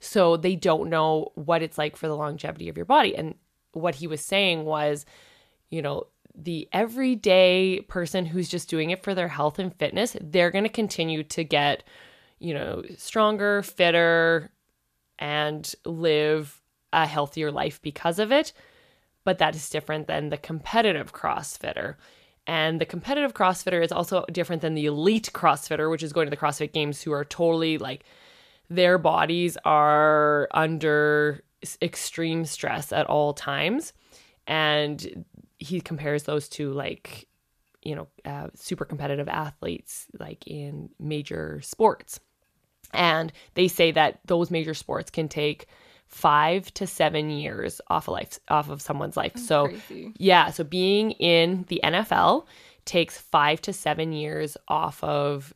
so they don't know what it's like for the longevity of your body. And what he was saying was, you know, the everyday person who's just doing it for their health and fitness, they're going to continue to get, you know, stronger, fitter, and live a healthier life because of it. But that is different than the competitive Crossfitter. And the competitive Crossfitter is also different than the elite Crossfitter, which is going to the Crossfit games, who are totally like, their bodies are under extreme stress at all times and he compares those to like you know uh, super competitive athletes like in major sports and they say that those major sports can take 5 to 7 years off of life off of someone's life That's so crazy. yeah so being in the NFL takes five to seven years off of